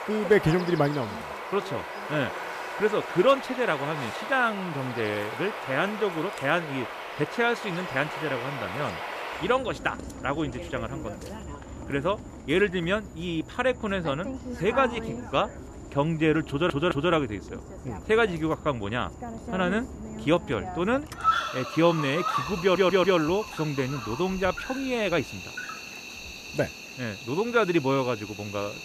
개념들이 많이 나옵니다. 그렇죠. 예. 네. 그래서 그런 체제라고 하면 시장 경제를 대안적으로 대안 이, 대체할 수 있는 대안 체제라고 한다면 이런 것이다라고 이제 주장을 한 건데. 그래서 예를 들면 이 파레콘에서는 세 가지 기구가 경제를 조절하게 돼 있어요. 음. 세 가지 기구가 각각 뭐냐. 하나는 기업별 또는 기업 내의 기구별로 구성되어 있는 노동자 평의회가 있습니다. 네. 네 노동자들이 모여가지고 뭔가